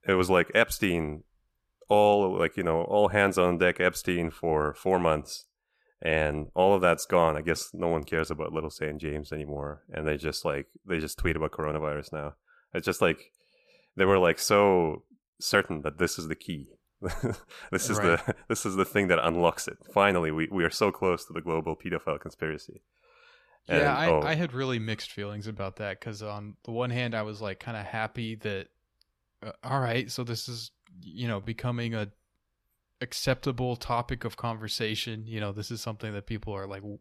it was like Epstein all like you know all hands on deck Epstein for four months and all of that's gone I guess no one cares about little Saint James anymore and they just like they just tweet about coronavirus now It's just like they were like so certain that this is the key. this is right. the this is the thing that unlocks it finally we, we are so close to the global pedophile conspiracy and, yeah I, oh. I had really mixed feelings about that because on the one hand I was like kind of happy that uh, all right so this is you know becoming a acceptable topic of conversation you know this is something that people are like w-